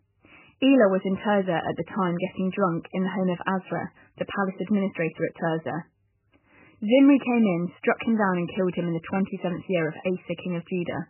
Elah was in Terza at the time getting drunk in the home of Azra, the palace administrator at Terza. Zimri came in, struck him down, and killed him in the twenty seventh year of Asa, king of Judah.